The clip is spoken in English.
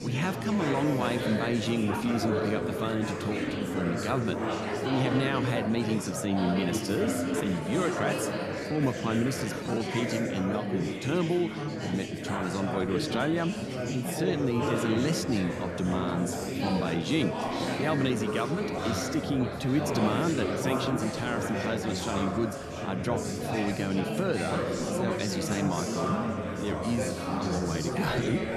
we have come a long way from Beijing refusing to pick up the phone to talk to the former government. We have now had meetings of senior ministers, senior bureaucrats, former Prime Ministers Paul Keating and Malcolm Turnbull have met with China's envoy to Australia, and certainly there's a lessening of demands from Beijing. The Albanese government is sticking to its demand that sanctions and tariffs imposed on Australian goods are dropped before we go any further. So, as you say, Michael, there is a long way to go,